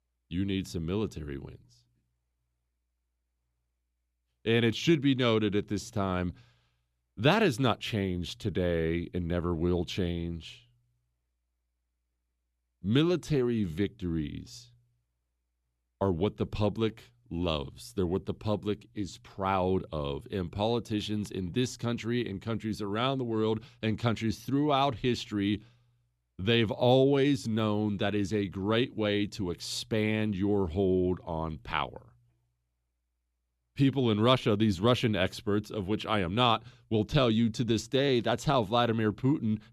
You need some military wins. And it should be noted at this time that has not changed today and never will change. Military victories are what the public loves. They're what the public is proud of. And politicians in this country and countries around the world and countries throughout history, they've always known that is a great way to expand your hold on power. People in Russia, these Russian experts of which I am not, will tell you to this day that's how Vladimir Putin